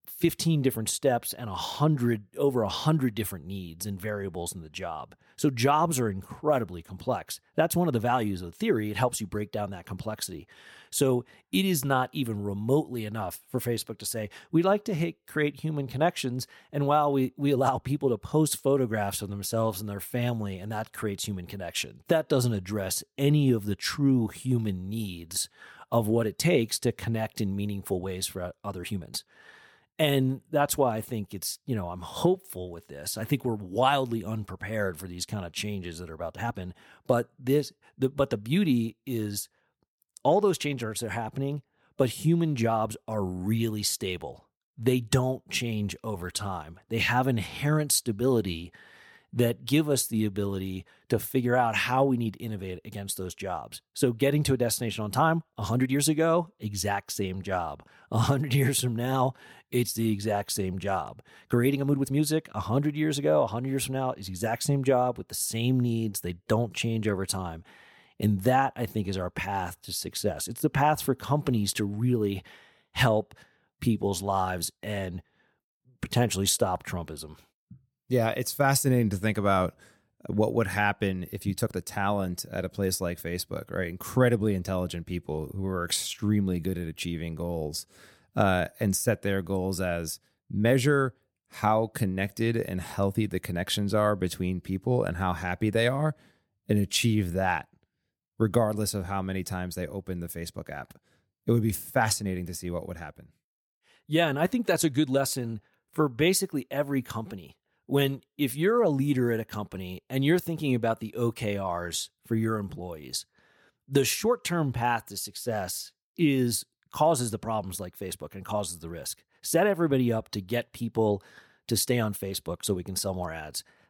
Fifteen different steps and a hundred over a hundred different needs and variables in the job so jobs are incredibly complex that's one of the values of the theory it helps you break down that complexity so it is not even remotely enough for Facebook to say we like to hate, create human connections and while we, we allow people to post photographs of themselves and their family and that creates human connection that doesn't address any of the true human needs of what it takes to connect in meaningful ways for other humans and that's why i think it's you know i'm hopeful with this i think we're wildly unprepared for these kind of changes that are about to happen but this the, but the beauty is all those changes are happening but human jobs are really stable they don't change over time they have inherent stability that give us the ability to figure out how we need to innovate against those jobs so getting to a destination on time 100 years ago exact same job 100 years from now it's the exact same job creating a mood with music 100 years ago 100 years from now is exact same job with the same needs they don't change over time and that i think is our path to success it's the path for companies to really help people's lives and potentially stop trumpism Yeah, it's fascinating to think about what would happen if you took the talent at a place like Facebook, right? Incredibly intelligent people who are extremely good at achieving goals uh, and set their goals as measure how connected and healthy the connections are between people and how happy they are and achieve that, regardless of how many times they open the Facebook app. It would be fascinating to see what would happen. Yeah, and I think that's a good lesson for basically every company when if you're a leader at a company and you're thinking about the okrs for your employees the short-term path to success is causes the problems like facebook and causes the risk set everybody up to get people to stay on facebook so we can sell more ads